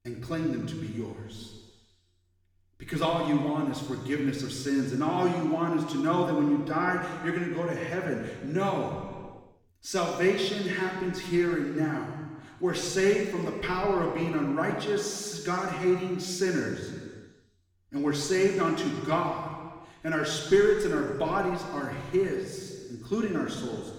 and claim them to be yours, because all you want is forgiveness of sins, and all you want is to know that when you die, you're going to go to heaven. No, salvation happens here and now. We're saved from the power of being unrighteous, God hating sinners. And we're saved unto God. And our spirits and our bodies are His, including our souls,